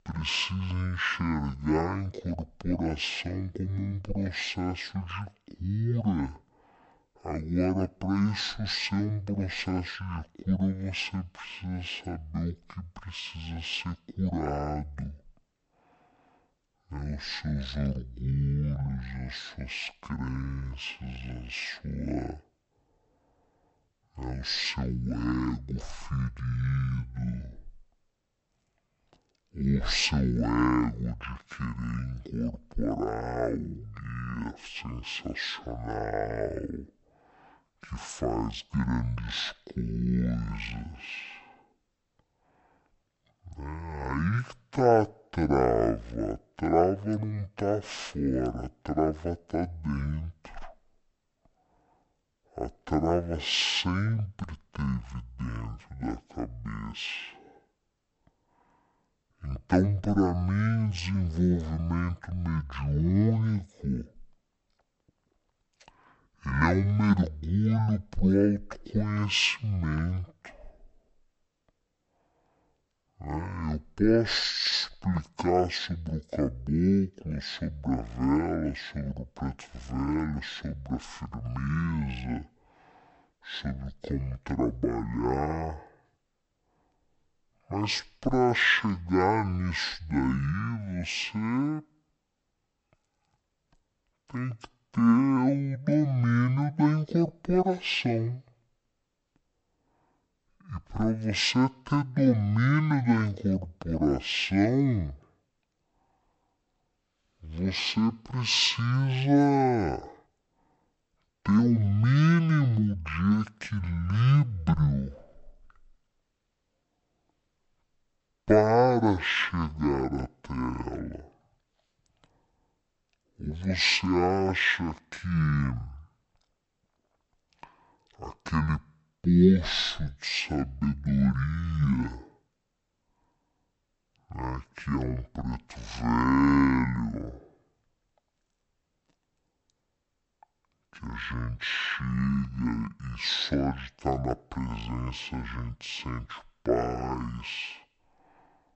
precisa enxergar a incorporação como um processo de cura. Agora para isso ser um processo de cura, você precisa saber o que precisa ser curado, né? os seus orgulhos, as suas crenças, a sua, né? o seu ego ferido, ou o seu ego de querer incorporar o guia sensacional que faz grandes coisas. Né? Aí está a trava, a trava não está fora, a trava está dentro. A trava sempre teve dentro da cabeça. Então, para mim, desenvolvimento mediúnico, ele é um mergulho para o autoconhecimento. Né? Eu posso te explicar sobre o caboclo, sobre a vela, sobre o preto velho, sobre a firmeza, sobre como trabalhar, mas para chegar nisso daí, você tem que ter o domínio da incorporação. E para você ter domínio da incorporação, você precisa ter o um mínimo de equilíbrio para chegar até ela. Ou você acha que aquele poço de sabedoria, né, que é um preto velho, que a gente chega e só de estar tá na presença a gente sente paz,